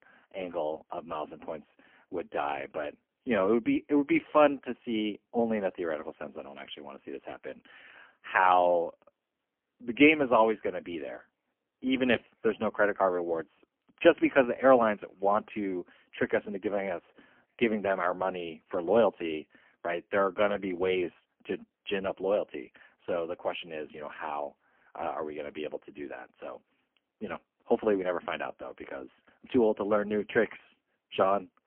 angle of miles and points would die but you know it would be it would be fun to see only in a theoretical sense i don't actually want to see this happen how the game is always going to be there even if there's no credit card rewards just because the airlines want to trick us into giving us giving them our money for loyalty right there are going to be ways to Gin up loyalty. So the question is, you know, how uh, are we going to be able to do that? So, you know, hopefully we never find out though, because I'm too old to learn new tricks. Sean